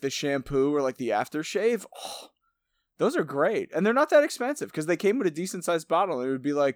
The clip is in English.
the shampoo or like the aftershave. Oh, those are great, and they're not that expensive because they came with a decent sized bottle. And it would be